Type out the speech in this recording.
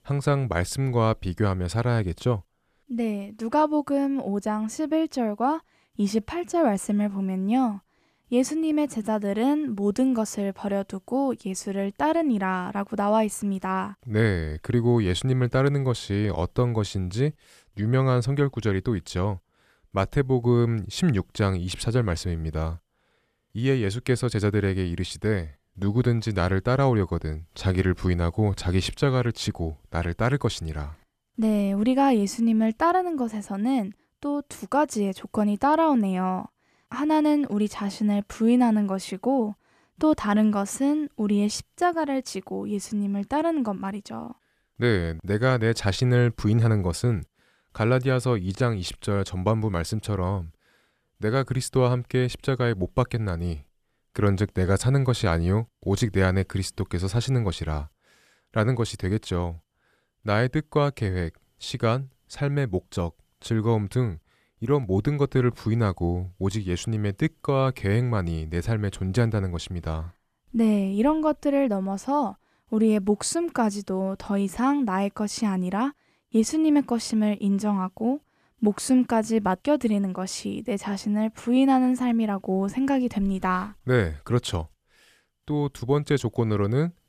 항상 말씀과 비교하며 살아야겠죠. 네, 누가 복음 5장 11절과 28절 말씀을 보면요. 예수님의 제자들은 모든 것을 버려두고 예수를 따르니라 라고 나와 있습니다. 네, 그리고 예수님을 따르는 것이 어떤 것인지 유명한 성결구절이 또 있죠. 마태복음 16장 24절 말씀입니다. 이에 예수께서 제자들에게 이르시되 누구든지 나를 따라오려거든 자기를 부인하고 자기 십자가를 치고 나를 따를 것이니라. 네, 우리가 예수님을 따르는 것에서는 또두 가지의 조건이 따라오네요. 하나는 우리 자신을 부인하는 것이고 또 다른 것은 우리의 십자가를 지고 예수님을 따르는 것 말이죠. 네, 내가 내 자신을 부인하는 것은 갈라디아서 2장 20절 전반부 말씀처럼 내가 그리스도와 함께 십자가에 못 박겠나니 그런즉 내가 사는 것이 아니요 오직 내 안에 그리스도께서 사시는 것이라라는 것이 되겠죠. 나의 뜻과 계획, 시간, 삶의 목적. 즐거움 등 이런 모든 것들을 부인하고 오직 예수님의 뜻과 계획만이 내 삶에 존재한다는 것입니다. 네, 이런 것들을 넘어서 우리의 목숨까지도 더 이상 나의 것이 아니라 예수님의 것임을 인정하고 목숨까지 맡겨드리는 것이 내 자신을 부인하는 삶이라고 생각이 됩니다. 네, 그렇죠. 또두 번째 조건으로는